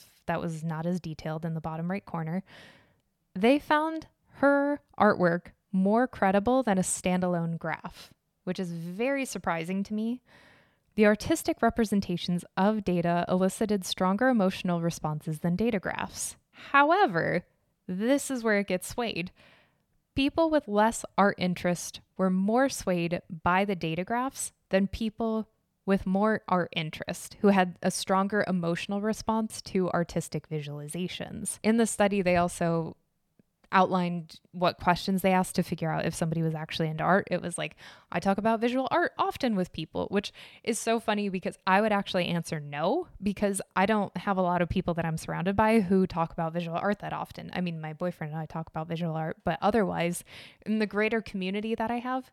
that was not as detailed in the bottom right corner they found her artwork more credible than a standalone graph, which is very surprising to me. The artistic representations of data elicited stronger emotional responses than datagraphs. However, this is where it gets swayed. People with less art interest were more swayed by the datagraphs than people with more art interest, who had a stronger emotional response to artistic visualizations. In the study, they also. Outlined what questions they asked to figure out if somebody was actually into art. It was like, I talk about visual art often with people, which is so funny because I would actually answer no because I don't have a lot of people that I'm surrounded by who talk about visual art that often. I mean, my boyfriend and I talk about visual art, but otherwise, in the greater community that I have,